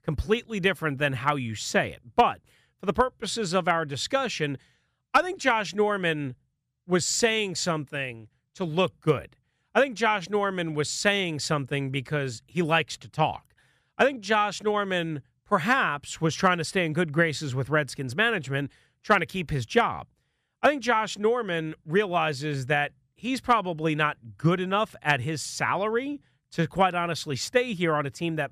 completely different than how you say it. But for the purposes of our discussion, I think Josh Norman. Was saying something to look good. I think Josh Norman was saying something because he likes to talk. I think Josh Norman perhaps was trying to stay in good graces with Redskins management, trying to keep his job. I think Josh Norman realizes that he's probably not good enough at his salary to, quite honestly, stay here on a team that